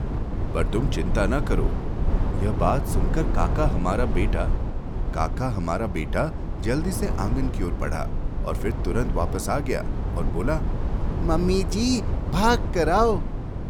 पर तुम चिंता ना करो यह बात सुनकर काका हमारा बेटा काका हमारा बेटा जल्दी से आंगन की ओर बढ़ा और फिर तुरंत वापस आ गया और बोला मम्मी जी भाग कराओ